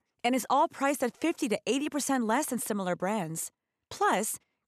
And it's all priced at 50 to 80% less than similar brands. Plus,